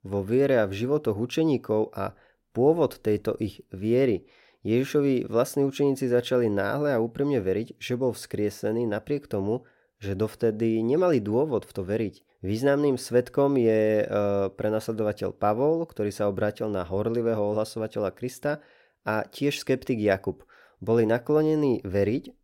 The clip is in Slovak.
vo viere a v životoch učeníkov a pôvod tejto ich viery. Ježišovi vlastní učeníci začali náhle a úprimne veriť, že bol vzkriesený napriek tomu, že dovtedy nemali dôvod v to veriť. Významným svetkom je e, prenasledovateľ Pavol, ktorý sa obrátil na horlivého ohlasovateľa Krista a tiež skeptik Jakub. Boli naklonení veriť,